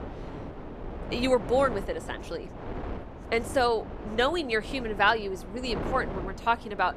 You were born with it, essentially. And so, knowing your human value is really important when we're talking about